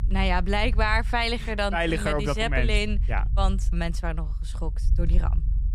Nou ja, blijkbaar veiliger dan veiliger die, die Zeppelin, ja. want mensen waren nog geschokt door die ramp.